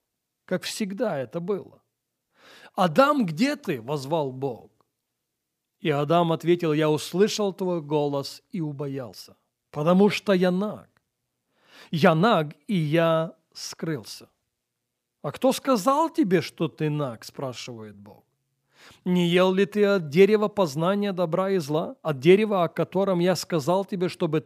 Как всегда это было. Адам, где ты? Возвал Бог. И Адам ответил, ⁇ Я услышал твой голос и убоялся ⁇ Потому что я наг. Я наг и я скрылся. А кто сказал тебе, что ты наг? ⁇ спрашивает Бог. Не ел ли ты от дерева познания добра и зла, от дерева, о котором я сказал тебе, чтобы